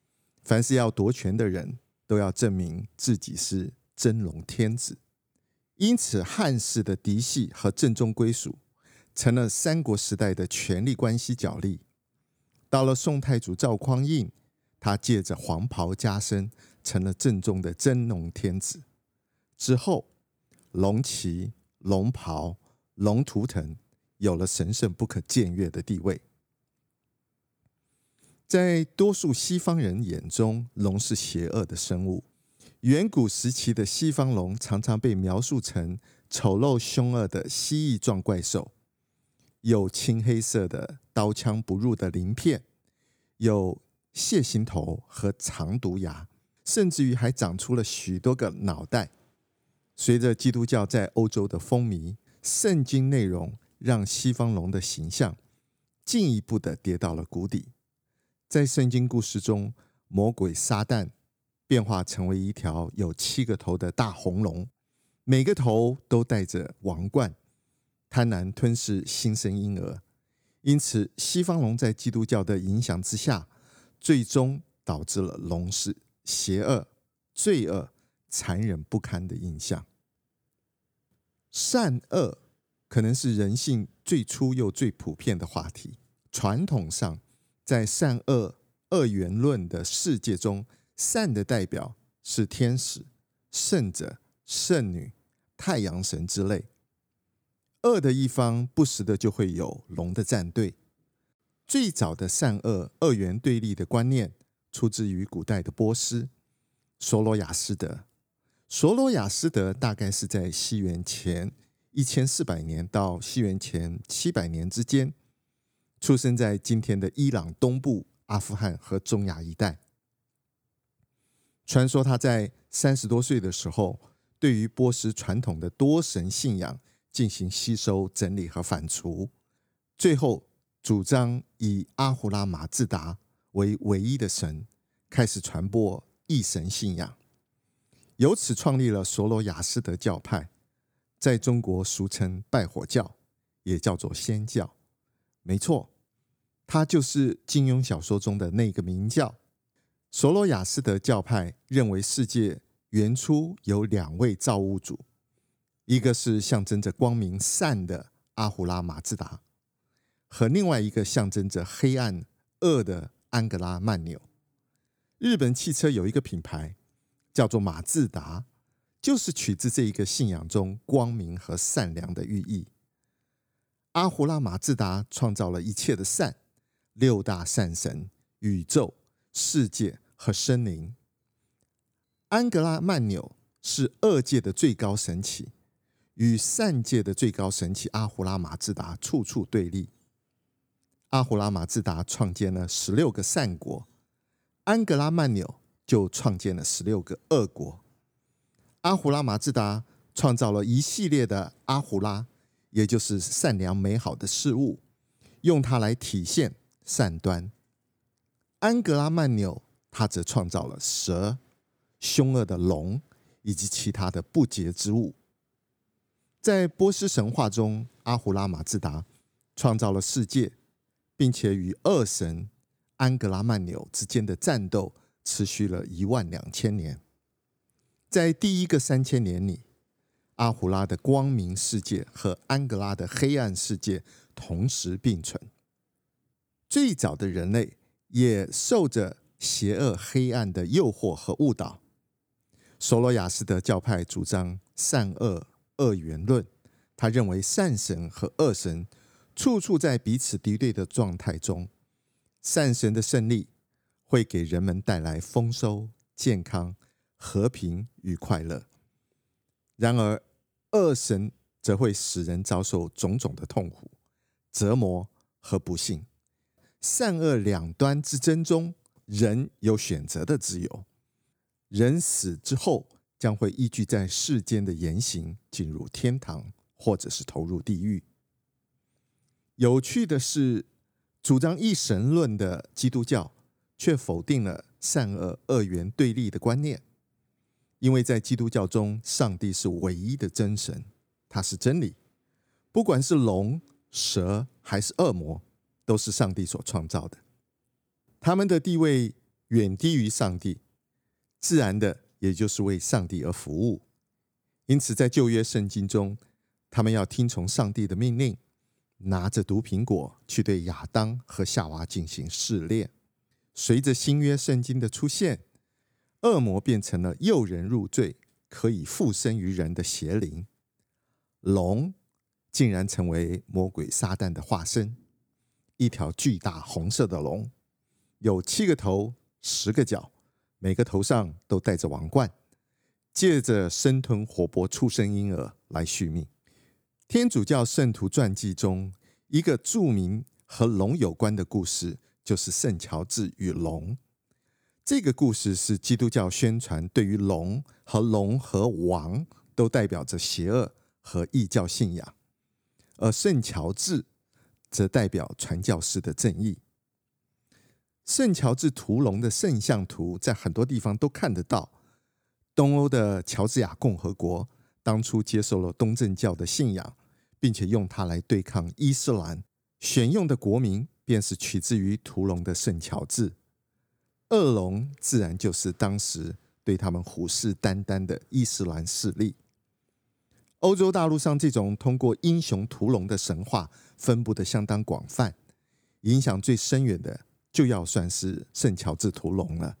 。凡是要夺权的人，都要证明自己是真龙天子。因此，汉室的嫡系和正宗归属，成了三国时代的权力关系角力。到了宋太祖赵匡胤。他借着黄袍加身，成了正宗的真龙天子。之后，龙旗、龙袍、龙图腾有了神圣不可僭越的地位。在多数西方人眼中，龙是邪恶的生物。远古时期的西方龙常常被描述成丑陋凶恶的蜥蜴状怪兽，有青黑色的刀枪不入的鳞片，有。蟹形头和长毒牙，甚至于还长出了许多个脑袋。随着基督教在欧洲的风靡，圣经内容让西方龙的形象进一步的跌到了谷底。在圣经故事中，魔鬼撒旦变化成为一条有七个头的大红龙，每个头都带着王冠，贪婪吞噬新生婴儿。因此，西方龙在基督教的影响之下。最终导致了龙是邪恶、罪恶、残忍不堪的印象。善恶可能是人性最初又最普遍的话题。传统上，在善恶二元论的世界中，善的代表是天使、圣者、圣女、太阳神之类；恶的一方，不时的就会有龙的战队。最早的善恶二元对立的观念，出自于古代的波斯，索罗亚斯德。索罗亚斯德大概是在西元前一千四百年到西元前七百年之间，出生在今天的伊朗东部、阿富汗和中亚一带。传说他在三十多岁的时候，对于波斯传统的多神信仰进行吸收、整理和反刍，最后。主张以阿胡拉马自达为唯一的神，开始传播一神信仰，由此创立了索罗亚斯德教派，在中国俗称拜火教，也叫做仙教。没错，它就是金庸小说中的那个明教。索罗亚斯德教派认为，世界原初有两位造物主，一个是象征着光明善的阿胡拉马自达。和另外一个象征着黑暗恶的安格拉曼纽，日本汽车有一个品牌叫做马自达，就是取自这一个信仰中光明和善良的寓意。阿胡拉马自达创造了一切的善，六大善神、宇宙、世界和生灵。安格拉曼纽是恶界的最高神奇，与善界的最高神奇阿胡拉马自达处处对立。阿胡拉马自达创建了十六个善国，安格拉曼纽就创建了十六个恶国。阿胡拉马自达创造了一系列的阿胡拉，也就是善良美好的事物，用它来体现善端。安格拉曼纽它则创造了蛇、凶恶的龙以及其他的不洁之物。在波斯神话中，阿胡拉马自达创造了世界。并且与二神安格拉曼纽之间的战斗持续了一万两千年。在第一个三千年里，阿胡拉的光明世界和安格拉的黑暗世界同时并存。最早的人类也受着邪恶黑暗的诱惑和误导。索罗亚斯德教派主张善恶二元论，他认为善神和恶神。处处在彼此敌对的状态中，善神的胜利会给人们带来丰收、健康、和平与快乐；然而，恶神则会使人遭受种种的痛苦、折磨和不幸。善恶两端之争中，人有选择的自由。人死之后，将会依据在世间的言行，进入天堂，或者是投入地狱。有趣的是，主张一神论的基督教却否定了善恶二元对立的观念，因为在基督教中，上帝是唯一的真神，他是真理。不管是龙、蛇还是恶魔，都是上帝所创造的，他们的地位远低于上帝，自然的，也就是为上帝而服务。因此，在旧约圣经中，他们要听从上帝的命令。拿着毒苹果去对亚当和夏娃进行试炼。随着新约圣经的出现，恶魔变成了诱人入罪、可以附身于人的邪灵。龙竟然成为魔鬼撒旦的化身，一条巨大红色的龙，有七个头、十个角，每个头上都戴着王冠，借着生吞活剥出生婴儿来续命。天主教圣徒传记中，一个著名和龙有关的故事，就是圣乔治与龙。这个故事是基督教宣传，对于龙和龙和王都代表着邪恶和异教信仰，而圣乔治则代表传教士的正义。圣乔治屠龙的圣像图，在很多地方都看得到。东欧的乔治亚共和国当初接受了东正教的信仰。并且用它来对抗伊斯兰，选用的国名便是取自于屠龙的圣乔治，恶龙自然就是当时对他们虎视眈眈的伊斯兰势力。欧洲大陆上这种通过英雄屠龙的神话分布的相当广泛，影响最深远的就要算是圣乔治屠龙